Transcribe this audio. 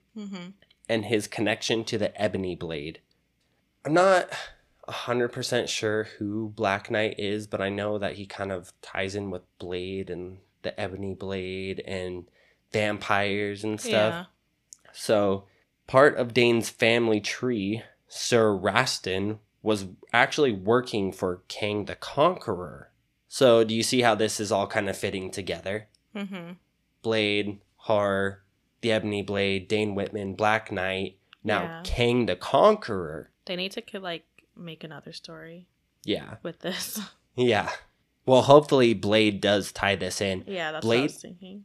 and his connection to the ebony blade i'm not 100% sure who black knight is but i know that he kind of ties in with blade and the ebony blade and vampires and stuff. Yeah. So, part of Dane's family tree, Sir Raston was actually working for King the Conqueror. So, do you see how this is all kind of fitting together? Mhm. Blade, Har, the Ebony Blade, Dane Whitman, Black Knight. Now, yeah. King the Conqueror. They need to like make another story. Yeah. With this. Yeah. Well, hopefully Blade does tie this in. Yeah, that's Blade- what I was